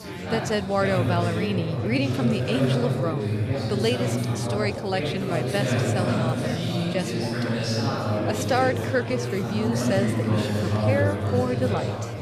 That's Eduardo Ballerini reading from The Angel of Rome, the latest story collection by best selling author Jess Walter. A starred Kirkus review says that you should prepare for delight.